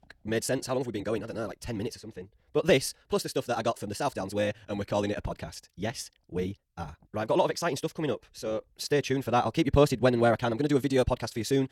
made sense. How long have we been going? I don't know, like ten minutes or something. But this plus the stuff that I got from the South Downs Way, and we're calling it a podcast. Yes, we are. Right, I've got a lot of exciting stuff coming up, so stay tuned for that. I'll keep you posted when and where I can. I'm going to do a video podcast for you soon,